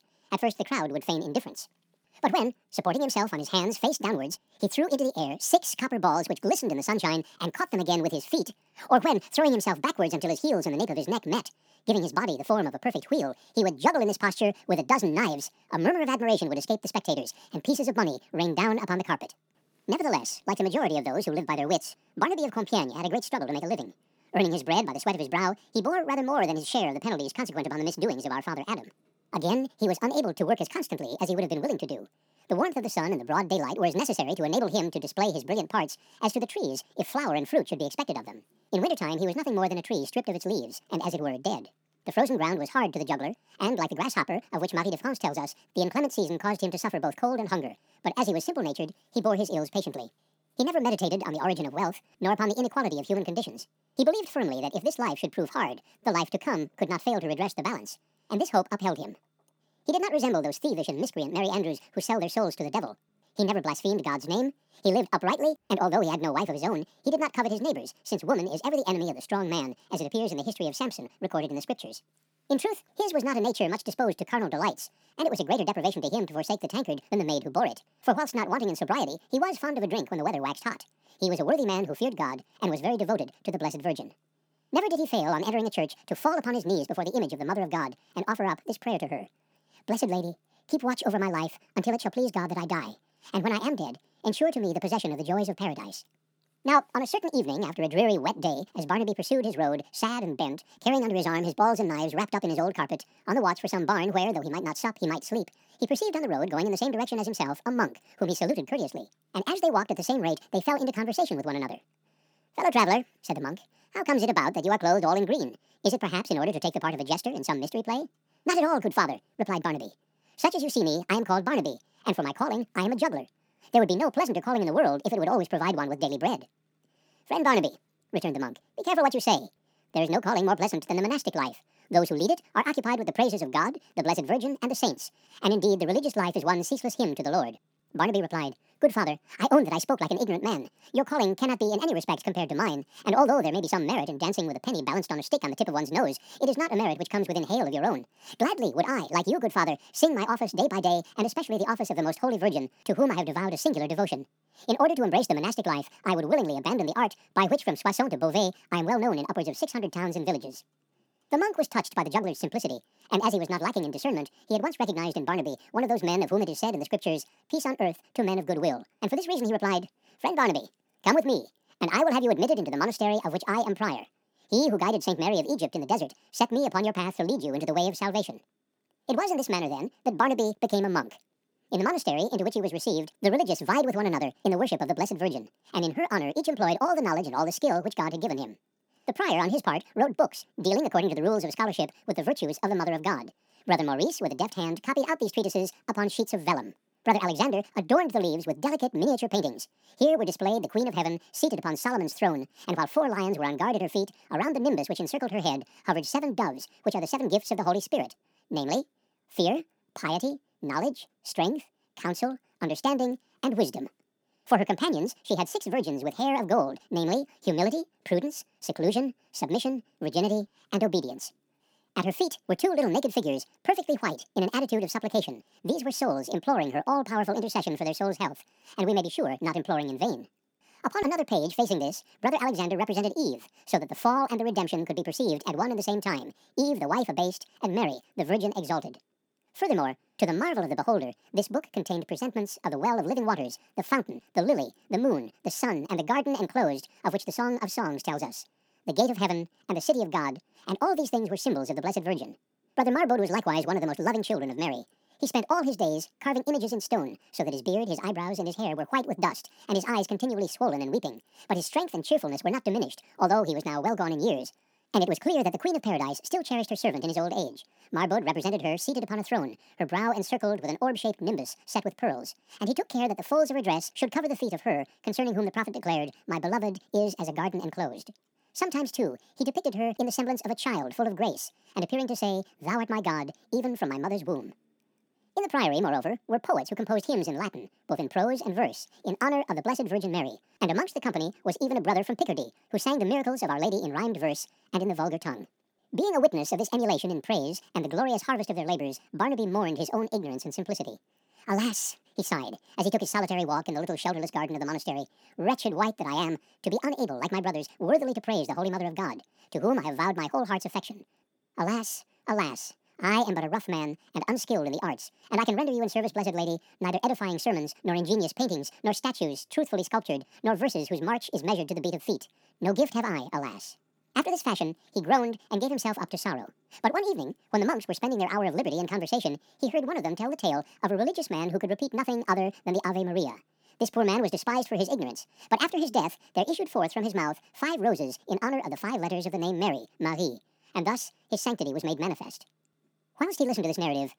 At first, the crowd would feign indifference. But when, supporting himself on his hands, face downwards, he threw into the air six copper balls which glistened in the sunshine and caught them again with his feet. Or when, throwing himself backwards until his heels and the nape of his neck met, giving his body the form of a perfect wheel, he would juggle in this posture with a dozen knives, a murmur of admiration would escape the spectators, and pieces of money rained down upon the carpet. Nevertheless, like the majority of those who live by their wits, Barnaby of Compiègne had a great struggle to make a living. Earning his bread by the sweat of his brow, he bore rather more than his share of the penalties consequent upon the misdoings of our Father Adam. Again, he was unable to work as constantly as he would have been willing to do. The warmth of the sun and the broad daylight were as necessary to enable him to display his brilliant parts as to the trees if flower and fruit should be expected of them. In winter time he was nothing more than a tree stripped of its leaves, and as it were dead. The frozen ground was hard to the juggler, and, like the grasshopper, of which Marie de France tells us, the inclement season caused him to suffer both cold and hunger. But as he was simple natured, he bore his ills patiently. He never meditated on the origin of wealth, nor upon the inequality of human conditions. He believed firmly that if this life should prove hard, the life to come could not fail to redress the balance, and this hope upheld him. He did not resemble those thievish and miscreant Mary Andrews who sell their souls to the devil. He never blasphemed God's name, he lived uprightly and although he had no wife of his own, he did not covet his neighbors since woman is ever the enemy of the strong man, as it appears in the history of Samson recorded in the scriptures in truth. His was not a nature much disposed to carnal delights, and it was a greater deprivation to him to forsake the tankard than the maid who bore it. For whilst not wanting in sobriety, he was fond of a drink when the weather waxed hot. He was a worthy man who feared God, and was very devoted to the Blessed Virgin. Never did he fail, on entering a church, to fall upon his knees before the image of the Mother of God, and offer up this prayer to her. Blessed Lady, keep watch over my life until it shall please God that I die, and when I am dead, ensure to me the possession of the joys of Paradise. Now, on a certain evening after a dreary, wet day, as Barnaby pursued his road, sad and bent, carrying under his arm his balls and knives wrapped up in his old carpet, on the watch for some barn where, though he might not sup, he might sleep. He perceived on the road going in the same direction as himself a monk, whom he saluted courteously, and as they walked at the same rate, they fell into conversation with one another. Fellow traveler, said the monk, how comes it about that you are clothed all in green? Is it perhaps in order to take the part of a jester in some mystery play? Not at all, good father, replied Barnaby. Such as you see me, I am called Barnaby. And for my calling, I am a juggler. There would be no pleasanter calling in the world if it would always provide one with daily bread. Friend Barnaby, returned the monk, be careful what you say. There is no calling more pleasant than the monastic life. Those who lead it are occupied with the praises of God, the Blessed Virgin, and the saints, and indeed the religious life is one ceaseless hymn to the Lord. Barnaby replied, Good father, I own that I spoke like an ignorant man. Your calling cannot be in any respect compared to mine, and although there may be some merit in dancing with a penny balanced on a stick on the tip of one's nose, it is not a merit which comes within hail of your own. Gladly would I, like you, good father, sing my office day by day, and especially the office of the most holy virgin, to whom I have devoured a singular devotion. In order to embrace the monastic life, I would willingly abandon the art by which, from Soissons to Beauvais, I am well known in upwards of six hundred towns and villages. The monk was touched by the juggler's simplicity, and as he was not lacking in discernment, he at once recognized in Barnaby one of those men of whom it is said in the scriptures, Peace on earth to men of good will. And for this reason, he replied, Friend Barnaby, come with me. And I will have you admitted into the monastery of which I am prior. He who guided Saint Mary of Egypt in the desert set me upon your path to lead you into the way of salvation. It was in this manner, then, that Barnaby became a monk. In the monastery into which he was received, the religious vied with one another in the worship of the Blessed Virgin, and in her honor each employed all the knowledge and all the skill which God had given him. The prior, on his part, wrote books dealing, according to the rules of scholarship, with the virtues of the Mother of God. Brother Maurice, with a deft hand, copied out these treatises upon sheets of vellum. Brother Alexander adorned the leaves with delicate miniature paintings. Here were displayed the Queen of Heaven seated upon Solomon's throne, and while four lions were on guard at her feet, Around the nimbus which encircled her head hovered seven doves, which are the seven gifts of the Holy Spirit namely, fear, piety, knowledge, strength, counsel, understanding, and wisdom. For her companions, she had six virgins with hair of gold namely, humility, prudence, seclusion, submission, virginity, and obedience. At her feet were two little naked figures, perfectly white, in an attitude of supplication. These were souls imploring her all powerful intercession for their souls' health, and we may be sure not imploring in vain. Upon another page facing this, Brother Alexander represented Eve, so that the fall and the redemption could be perceived at one and the same time Eve, the wife abased, and Mary, the virgin exalted. Furthermore, to the marvel of the beholder, this book contained presentments of the well of living waters, the fountain, the lily, the moon, the sun, and the garden enclosed, of which the Song of Songs tells us, the gate of heaven, and the city of God, and all these things were symbols of the Blessed Virgin. Brother Marbode was likewise one of the most loving children of Mary. He spent all his days Carving images in stone, so that his beard, his eyebrows, and his hair were white with dust, and his eyes continually swollen and weeping. But his strength and cheerfulness were not diminished, although he was now well gone in years. And it was clear that the Queen of Paradise still cherished her servant in his old age. Marbod represented her seated upon a throne, her brow encircled with an orb shaped nimbus set with pearls. And he took care that the folds of her dress should cover the feet of her concerning whom the prophet declared, My beloved is as a garden enclosed. Sometimes, too, he depicted her in the semblance of a child full of grace and appearing to say, Thou art my God, even from my mother's womb. In the priory, moreover, were poets who composed hymns in Latin. Both in prose and verse, in honor of the Blessed Virgin Mary, and amongst the company was even a brother from Picardy, who sang the miracles of Our Lady in rhymed verse and in the vulgar tongue. Being a witness of this emulation in praise and the glorious harvest of their labors, Barnaby mourned his own ignorance and simplicity. Alas, he sighed, as he took his solitary walk in the little shelterless garden of the monastery wretched white that i am to be unable like my brothers worthily to praise the holy mother of god to whom i have vowed my whole heart's affection alas alas i am but a rough man and unskilled in the arts and i can render you in service blessed lady neither edifying sermons nor ingenious paintings nor statues truthfully sculptured nor verses whose march is measured to the beat of feet no gift have I, alas. After this fashion, he groaned and gave himself up to sorrow. But one evening, when the monks were spending their hour of liberty in conversation, he heard one of them tell the tale of a religious man who could repeat nothing other than the Ave Maria. This poor man was despised for his ignorance, but after his death there issued forth from his mouth five roses in honor of the five letters of the name Mary. Marie, and thus his sanctity was made manifest. Whilst he listened to this narrative,